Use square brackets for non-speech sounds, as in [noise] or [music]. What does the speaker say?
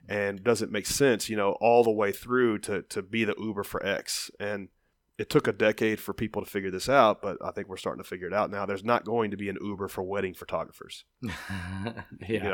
And does it make sense, you know, all the way through to to be the Uber for X? And it took a decade for people to figure this out, but I think we're starting to figure it out now. There's not going to be an Uber for wedding photographers. [laughs] yeah,